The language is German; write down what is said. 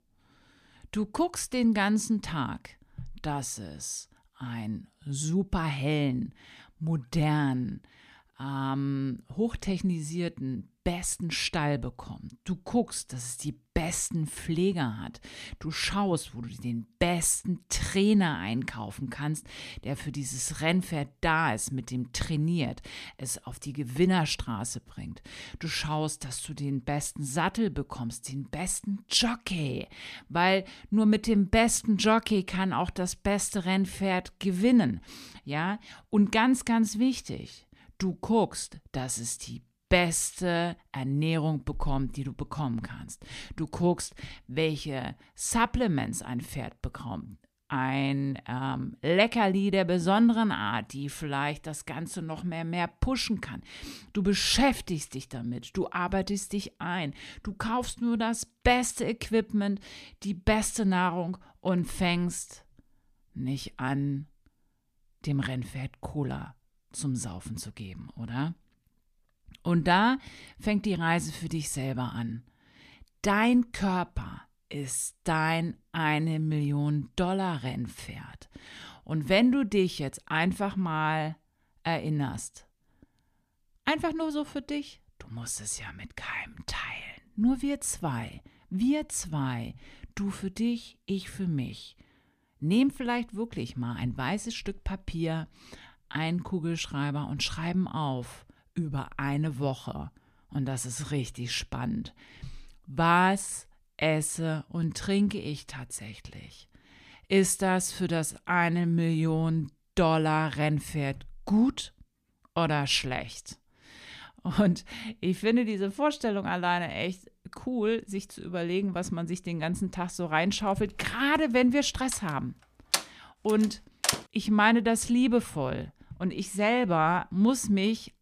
Du guckst den ganzen Tag, das ist ein super hellen, modernen, hochtechnisierten besten Stall bekommt. Du guckst, dass es die besten Pfleger hat. Du schaust, wo du den besten Trainer einkaufen kannst, der für dieses Rennpferd da ist, mit dem trainiert es auf die Gewinnerstraße bringt. Du schaust, dass du den besten Sattel bekommst, den besten Jockey, weil nur mit dem besten Jockey kann auch das beste Rennpferd gewinnen. Ja, und ganz, ganz wichtig. Du guckst, dass es die beste Ernährung bekommt, die du bekommen kannst. Du guckst, welche Supplements ein Pferd bekommt. Ein ähm, Leckerli der besonderen Art, die vielleicht das Ganze noch mehr, mehr pushen kann. Du beschäftigst dich damit, du arbeitest dich ein, du kaufst nur das beste Equipment, die beste Nahrung und fängst nicht an dem Rennpferd Cola. Zum Saufen zu geben, oder? Und da fängt die Reise für dich selber an. Dein Körper ist dein eine Million Dollar-Rennpferd. Und wenn du dich jetzt einfach mal erinnerst, einfach nur so für dich, du musst es ja mit keinem teilen. Nur wir zwei. Wir zwei. Du für dich, ich für mich. Nehm vielleicht wirklich mal ein weißes Stück Papier einen Kugelschreiber und schreiben auf über eine Woche. Und das ist richtig spannend. Was esse und trinke ich tatsächlich? Ist das für das eine Million Dollar Rennpferd gut oder schlecht? Und ich finde diese Vorstellung alleine echt cool, sich zu überlegen, was man sich den ganzen Tag so reinschaufelt, gerade wenn wir Stress haben. Und ich meine das liebevoll. Und ich selber muss mich